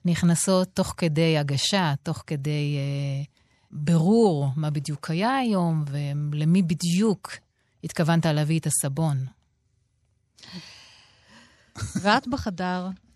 נכנסות תוך כדי הגשה, תוך כדי... ברור מה בדיוק היה היום ולמי בדיוק התכוונת להביא את הסבון. ואת בחדר